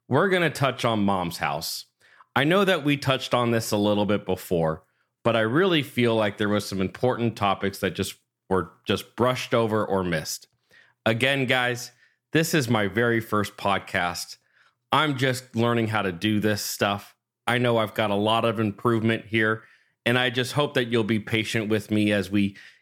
we're going to touch on mom's house i know that we touched on this a little bit before but i really feel like there was some important topics that just were just brushed over or missed again guys this is my very first podcast i'm just learning how to do this stuff i know i've got a lot of improvement here and I just hope that you'll be patient with me as we